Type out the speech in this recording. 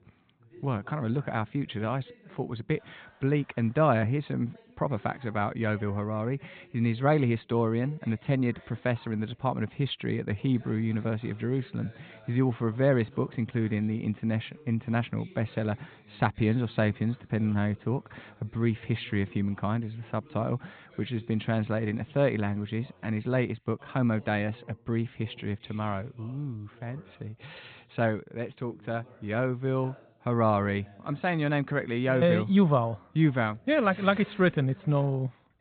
well, kind of a look at our future that I thought was a bit bleak and dire. Here's some proper facts about Yovil Harari. He's an Israeli historian and a tenured professor in the Department of History at the Hebrew University of Jerusalem. He's the author of various books, including the internation- international bestseller Sapiens, or Sapiens, depending on how you talk, A Brief History of Humankind is the subtitle, which has been translated into 30 languages, and his latest book, Homo Deus, A Brief History of Tomorrow. Ooh, fancy. So let's talk to Yeovil. Harari. I'm saying your name correctly. Uh, Yuval. Yuval. Yeah, like, like it's written. It's no,